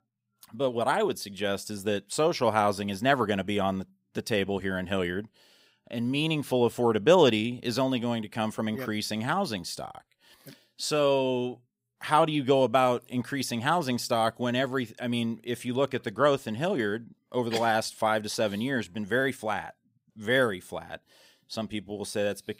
but what i would suggest is that social housing is never going to be on the, the table here in hilliard and meaningful affordability is only going to come from increasing yep. housing stock so how do you go about increasing housing stock when every i mean if you look at the growth in hilliard over the last five to seven years been very flat very flat some people will say that's